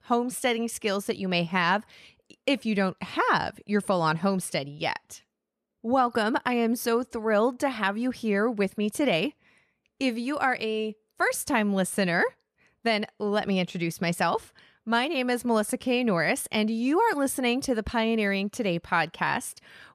homesteading skills that you may have. If you don't have your full on homestead yet. Welcome. I am so thrilled to have you here with me today. If you are a first time listener, then let me introduce myself. My name is Melissa K. Norris, and you are listening to the Pioneering Today podcast,